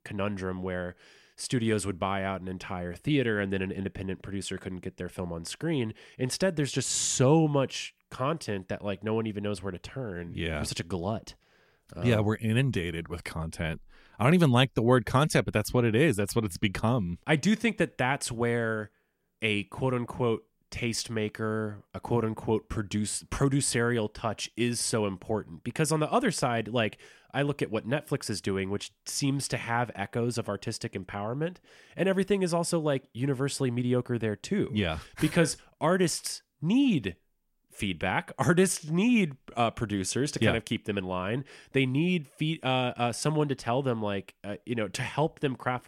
conundrum where Studios would buy out an entire theater and then an independent producer couldn't get their film on screen. Instead, there's just so much content that, like, no one even knows where to turn. Yeah. I'm such a glut. Yeah. Um, we're inundated with content. I don't even like the word content, but that's what it is. That's what it's become. I do think that that's where a quote unquote taste maker a quote unquote produce producerial touch is so important because on the other side like i look at what netflix is doing which seems to have echoes of artistic empowerment and everything is also like universally mediocre there too yeah because artists need feedback artists need uh producers to kind yeah. of keep them in line they need feet uh, uh someone to tell them like uh, you know to help them craft